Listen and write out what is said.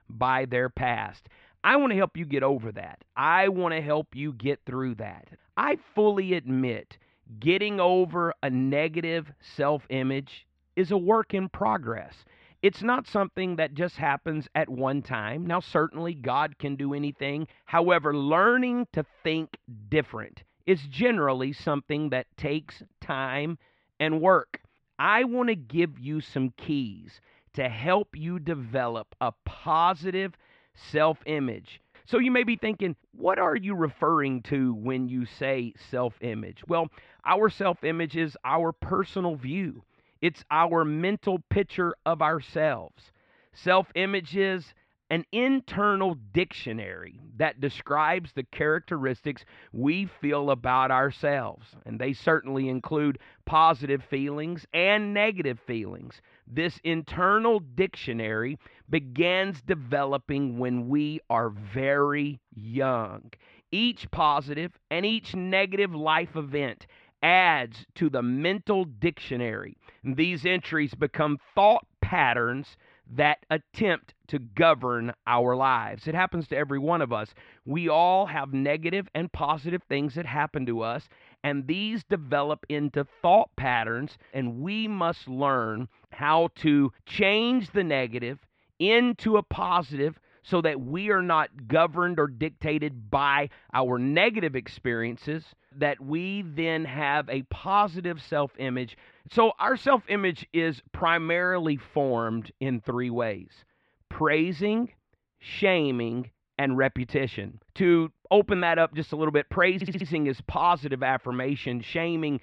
by their past. I want to help you get over that. I want to help you get through that. I fully admit getting over a negative self image. Is a work in progress. It's not something that just happens at one time. Now, certainly God can do anything. However, learning to think different is generally something that takes time and work. I want to give you some keys to help you develop a positive self image. So you may be thinking, what are you referring to when you say self image? Well, our self image is our personal view. It's our mental picture of ourselves. Self image is an internal dictionary that describes the characteristics we feel about ourselves. And they certainly include positive feelings and negative feelings. This internal dictionary begins developing when we are very young. Each positive and each negative life event. Adds to the mental dictionary. These entries become thought patterns that attempt to govern our lives. It happens to every one of us. We all have negative and positive things that happen to us, and these develop into thought patterns, and we must learn how to change the negative into a positive. So, that we are not governed or dictated by our negative experiences, that we then have a positive self image. So, our self image is primarily formed in three ways praising, shaming, and repetition. To open that up just a little bit, praising is positive affirmation, shaming